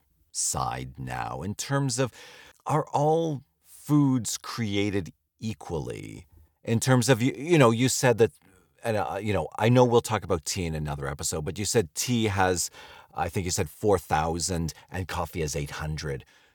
side now. In terms of, are all foods created equally? In terms of, you, you know, you said that, and uh, you know, I know we'll talk about tea in another episode. But you said tea has, I think you said four thousand, and coffee is eight hundred.